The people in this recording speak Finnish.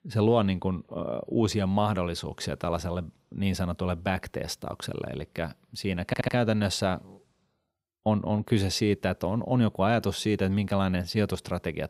se luo niin kuin uusia mahdollisuuksia tällaiselle niin sanotulle back-testaukselle. Eli siinä käytännössä on, on kyse siitä, että on, on joku ajatus siitä, että minkälainen sijoitustrategia